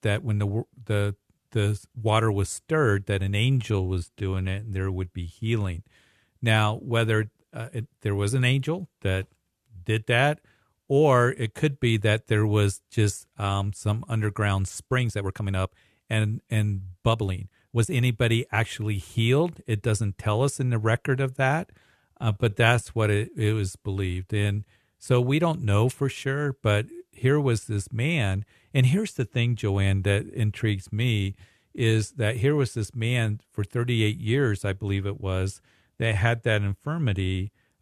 that when the the the water was stirred, that an angel was doing it, and there would be healing. Now, whether uh, it, there was an angel that did that, or it could be that there was just um, some underground springs that were coming up, and and. Bubbling was anybody actually healed? It doesn't tell us in the record of that, uh, but that's what it, it was believed, and so we don't know for sure. But here was this man, and here's the thing, Joanne, that intrigues me is that here was this man for 38 years, I believe it was, that had that infirmity